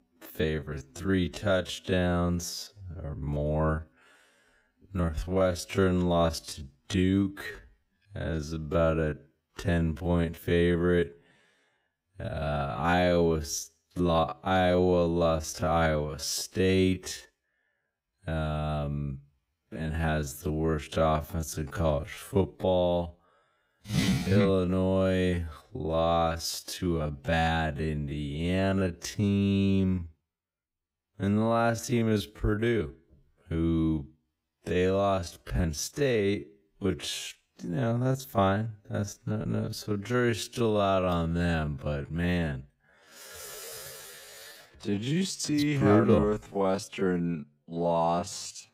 favored three touchdowns or more. Northwestern lost to Duke as about a 10 point favorite. Uh, Iowa, Iowa lost to Iowa State um, and has the worst offense in college football. Illinois lost to a bad Indiana team. And the last team is Purdue, who they lost to Penn State, which, you know, that's fine. That's not no, So Jerry's still out on them, but man did you see how northwestern lost